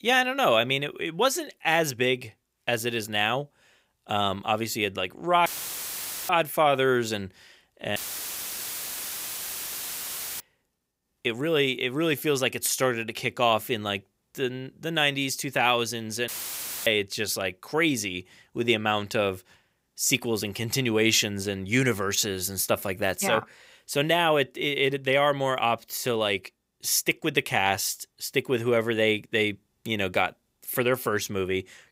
yeah, I don't know. I mean, it, it wasn't as big as it is now. Um, obviously, you had like Rockies Godfathers, and and it really it really feels like it started to kick off in like. In the 90s 2000s and today it's just like crazy with the amount of sequels and continuations and universes and stuff like that yeah. so so now it it, it they are more opt to like stick with the cast stick with whoever they they you know got for their first movie